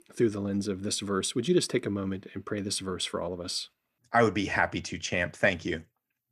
through the lens of this verse. Would you just take a moment and pray this verse for all of us? I would be happy to champ. Thank you.